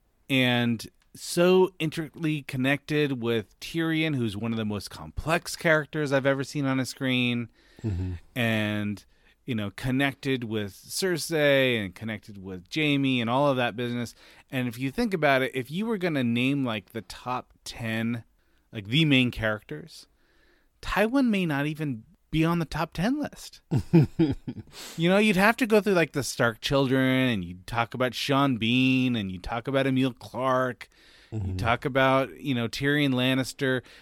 and so intricately connected with Tyrion who's one of the most complex characters I've ever seen on a screen mm-hmm. and you know connected with Cersei and connected with Jaime and all of that business and if you think about it if you were going to name like the top 10 like the main characters Tywin may not even be on the top ten list. you know, you'd have to go through like the Stark children, and you talk about Sean Bean, and you talk about Emil Clark, mm-hmm. you talk about you know Tyrion Lannister,